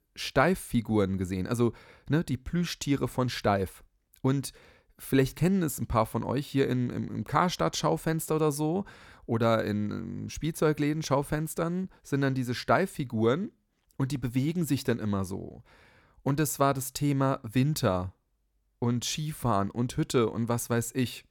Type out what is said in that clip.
Steiffiguren gesehen, also ne, die Plüschtiere von Steif. Und vielleicht kennen es ein paar von euch hier in, im Karstadt-Schaufenster oder so oder in Spielzeugläden-Schaufenstern sind dann diese Steiffiguren und die bewegen sich dann immer so. Und es war das Thema Winter und Skifahren und Hütte und was weiß ich.